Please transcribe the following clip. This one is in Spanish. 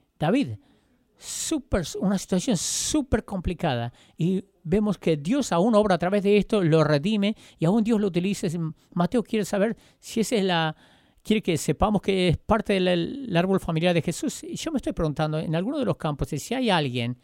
david Super, una situación súper complicada y vemos que Dios aún obra a través de esto, lo redime y aún Dios lo utiliza. Mateo quiere saber si esa es la, quiere que sepamos que es parte del árbol familiar de Jesús. Y yo me estoy preguntando en alguno de los campos, si hay alguien